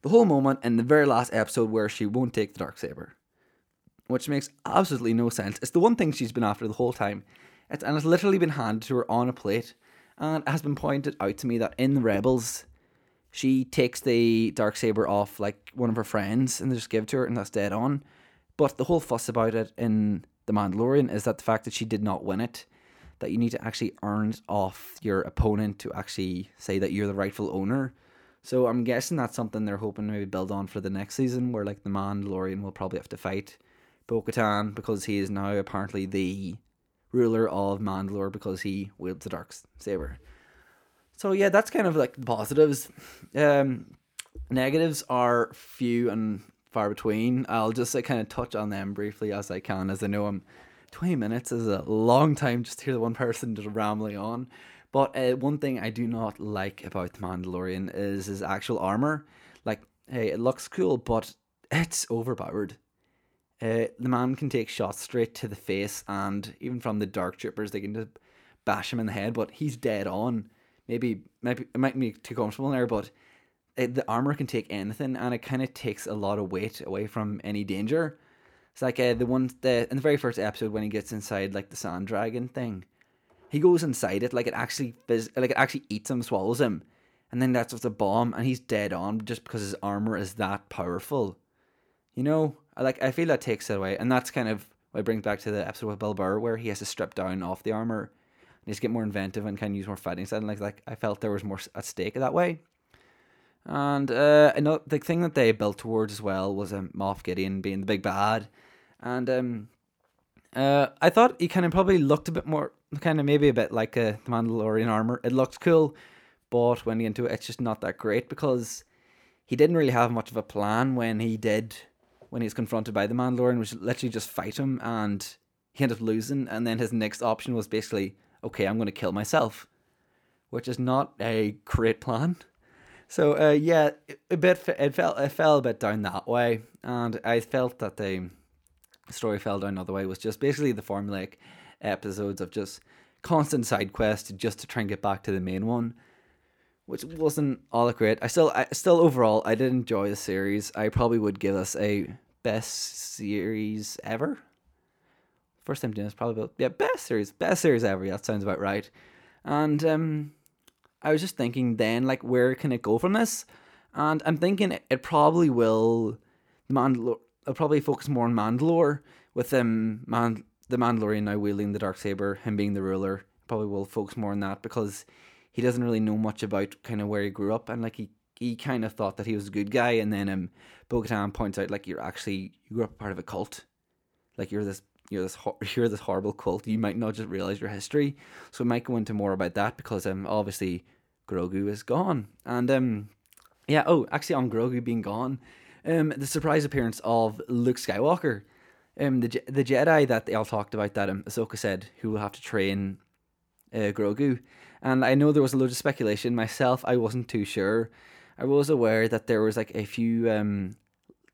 the whole moment in the very last episode where she won't take the dark Darksaber, which makes absolutely no sense. It's the one thing she's been after the whole time. It's, and it's literally been handed to her on a plate. And it has been pointed out to me that in the Rebels... She takes the dark saber off like one of her friends and they just give it to her, and that's dead on. But the whole fuss about it in the Mandalorian is that the fact that she did not win it, that you need to actually earn it off your opponent to actually say that you're the rightful owner. So I'm guessing that's something they're hoping to maybe build on for the next season, where like the Mandalorian will probably have to fight Bo Katan because he is now apparently the ruler of Mandalore because he wields the dark saber. So, yeah, that's kind of like the positives. Um, negatives are few and far between. I'll just like, kind of touch on them briefly as I can, as I know I'm 20 minutes is a long time just to hear the one person just rambling on. But uh, one thing I do not like about the Mandalorian is his actual armor. Like, hey, it looks cool, but it's overpowered. Uh, the man can take shots straight to the face, and even from the dark troopers, they can just bash him in the head, but he's dead on. Maybe, maybe it might be too comfortable in there but it, the armor can take anything and it kind of takes a lot of weight away from any danger it's like uh, the one the in the very first episode when he gets inside like the sand dragon thing he goes inside it like it actually like it actually eats him swallows him and then that's just the bomb and he's dead on just because his armor is that powerful you know like I feel that takes it away and that's kind of what I bring back to the episode with Belbar where he has to strip down off the armor. You just get more inventive and kind of use more fighting So like, like I felt there was more at stake that way. And uh, another the thing that they built towards as well was a um, Moth Gideon being the big bad. And um, uh, I thought he kind of probably looked a bit more, kind of maybe a bit like a uh, Mandalorian armor, it looked cool, but when he into it, it's just not that great because he didn't really have much of a plan when he did when he was confronted by the Mandalorian, which literally just fight him and he ended up losing. And then his next option was basically. Okay, I'm gonna kill myself, which is not a great plan. So, uh, yeah, a bit, It felt it fell a bit down that way, and I felt that the story fell down another way. It was just basically the formulaic episodes of just constant side quests just to try and get back to the main one, which wasn't all that great. I still, I, still overall, I did enjoy the series. I probably would give us a best series ever. First time doing this, probably. Yeah, best series, best series ever. Yeah, that sounds about right. And um I was just thinking then, like, where can it go from this? And I'm thinking it, it probably will. I'll probably focus more on Mandalore with um, Man, the Mandalorian now wielding the dark Darksaber, him being the ruler. Probably will focus more on that because he doesn't really know much about kind of where he grew up and, like, he he kind of thought that he was a good guy. And then um, Bogatan points out, like, you're actually, you grew up part of a cult. Like, you're this. You're this, you're this horrible cult. You might not just realise your history. So we might go into more about that because, um, obviously, Grogu is gone. And, um yeah, oh, actually, on Grogu being gone, um the surprise appearance of Luke Skywalker, um the the Jedi that they all talked about, that um, Ahsoka said, who will have to train uh, Grogu. And I know there was a load of speculation. Myself, I wasn't too sure. I was aware that there was, like, a few... um.